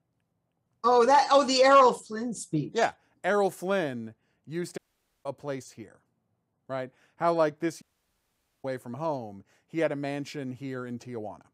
Oh that! Oh the Errol Flynn speech. Yeah, Errol Flynn used to a place here, right? How like this away from home. He had a mansion here in Tijuana,